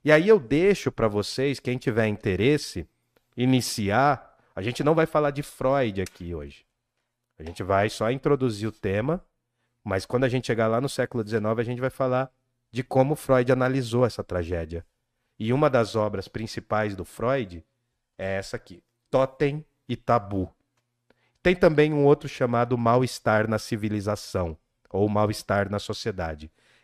E aí eu deixo para vocês, quem tiver interesse, iniciar. A gente não vai falar de Freud aqui hoje. A gente vai só introduzir o tema, mas quando a gente chegar lá no século XIX a gente vai falar de como Freud analisou essa tragédia. E uma das obras principais do Freud é essa aqui, Totem e Tabu. Tem também um outro chamado Mal-estar na civilização ou Mal-estar na sociedade.